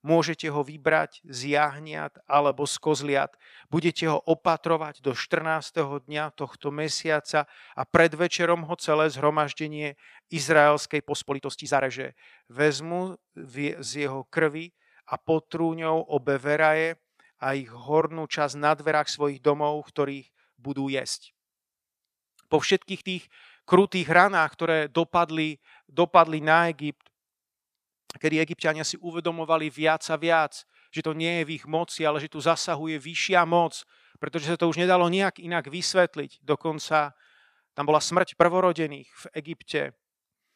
môžete ho vybrať z alebo skozliat. Budete ho opatrovať do 14. dňa tohto mesiaca a pred ho celé zhromaždenie izraelskej pospolitosti zareže. Vezmu z jeho krvi a potrúňou obe veraje a ich hornú časť na dverách svojich domov, ktorých budú jesť. Po všetkých tých krutých ranách, ktoré dopadli, dopadli na Egypt, kedy egyptiáni si uvedomovali viac a viac, že to nie je v ich moci, ale že tu zasahuje vyššia moc, pretože sa to už nedalo nejak inak vysvetliť. Dokonca tam bola smrť prvorodených v Egypte.